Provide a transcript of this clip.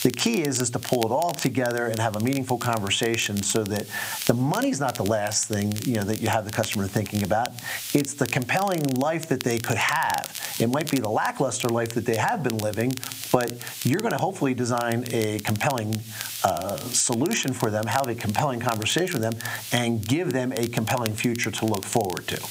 the key is is to pull it all together and have a meaningful conversation so that the money's not the last thing you know that you have the customer thinking about it's the compelling life that they could have it might be the lackluster life that they have been living but you're going to hopefully design a compelling uh, solution for them have a compelling conversation with them and give them a compelling future to look forward to